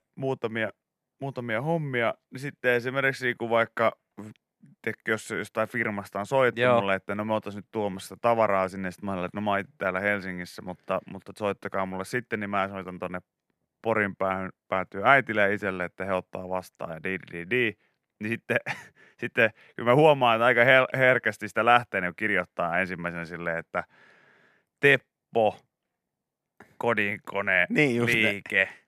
muutamia, hommia, niin sitten esimerkiksi kun vaikka te, jos jostain firmasta on soittanut mulle, että no me ottais nyt tuomassa tavaraa sinne, sitten no, mä että itse täällä Helsingissä, mutta, mutta soittakaa mulle sitten, niin mä soitan tuonne porin päähän, päätyy äitille ja itselle, että he ottaa vastaan ja di, di, di, Niin sitten, sitten kun mä huomaan, että aika herkästi sitä lähtee, niin kun kirjoittaa ensimmäisen silleen, että Teppo, kodin kone, niin liike, ne.